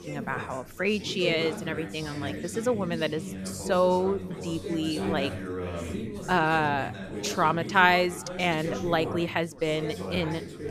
about how afraid she is and everything, I'm like, this is a woman that is so deeply like, uh, traumatized and likely has been in